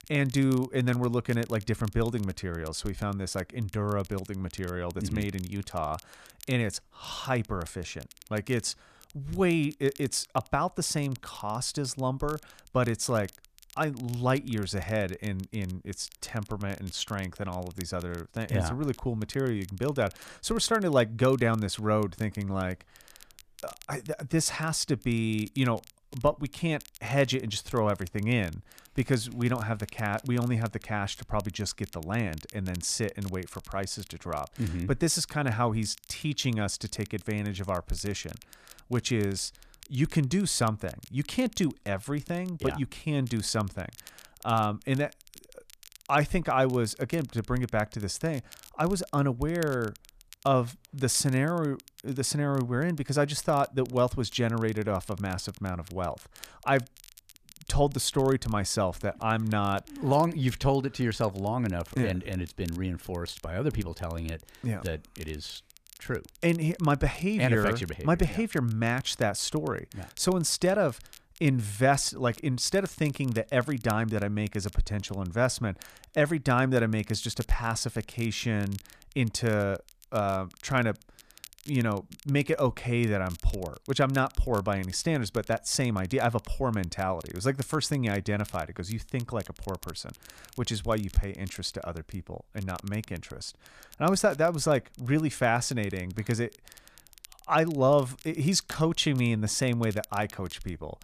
and do and then we're looking at like different building materials so we found this like endura building material that's mm-hmm. made in utah and it's hyper efficient like it's way it's about the same cost as lumber but it's like i light years ahead in in its temperament and strength and all of these other things yeah. it's a really cool material you can build out so we're starting to like go down this road thinking like I, th- this has to be, you know, but we can't hedge it and just throw everything in because we don't have the cat. We only have the cash to probably just get the land and then sit and wait for prices to drop. Mm-hmm. But this is kind of how he's teaching us to take advantage of our position, which is you can do something. You can't do everything, but yeah. you can do something. Um, and that I think I was again to bring it back to this thing. I was unaware of the scenario the scenario we're in because I just thought that wealth was generated off a of massive amount of wealth. I've told the story to myself that I'm not long you've told it to yourself long enough yeah. and, and it's been reinforced by other people telling it yeah. that it is true. And he, my behavior and it affects your behavior my behavior yeah. matched that story. Yeah. So instead of invest like instead of thinking that every dime that I make is a potential investment, every dime that I make is just a pacification into uh, trying to you know make it okay that i'm poor which i'm not poor by any standards but that same idea i have a poor mentality it was like the first thing you identified it goes you think like a poor person which is why you pay interest to other people and not make interest and i always thought that was like really fascinating because it i love it, he's coaching me in the same way that i coach people